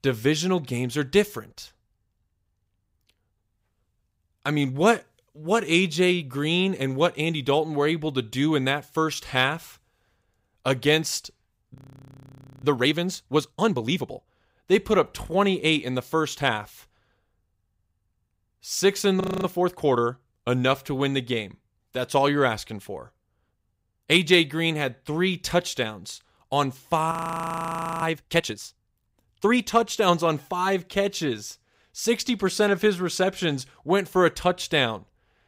Divisional games are different. I mean, what what AJ Green and what Andy Dalton were able to do in that first half against the Ravens was unbelievable. They put up 28 in the first half. 6 in the fourth quarter enough to win the game. That's all you're asking for. AJ Green had 3 touchdowns on 5 catches. 3 touchdowns on 5 catches. 60% of his receptions went for a touchdown.